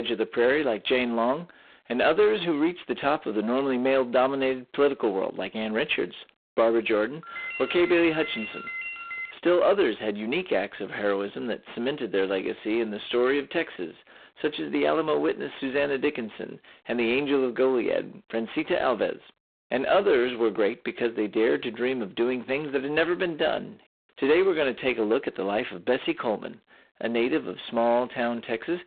of the prairie, like Jane Long, and others who reached the top of the normally male dominated political world, like Ann Richards, Barbara Jordan, or Kay Bailey Hutchinson. Still others had unique acts of heroism that cemented their legacy in the story of Texas, such as the Alamo witness Susanna Dickinson and the angel of Goliad, Francita Alvez. And others were great because they dared to dream of doing things that had never been done. Today we're going to take a look at the life of Bessie Coleman, a native of small town Texas,